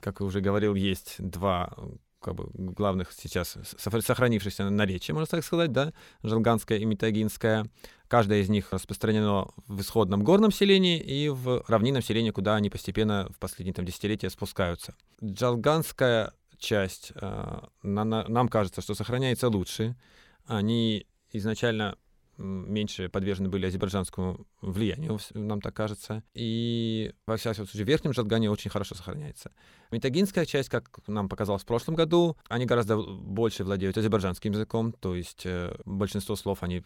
Как я уже говорил, есть два главных сейчас сохранившихся на речи, можно так сказать, да? Жалганская и Митагинская. Каждая из них распространена в исходном горном селении и в равнинном селении, куда они постепенно в последние там, десятилетия спускаются. Джалганская часть, э, на, на, нам кажется, что сохраняется лучше. Они изначально меньше подвержены были азербайджанскому влиянию, нам так кажется. И во всяком случае в Верхнем жалгане очень хорошо сохраняется. Митагинская часть, как нам показалось в прошлом году, они гораздо больше владеют азербайджанским языком, то есть большинство слов они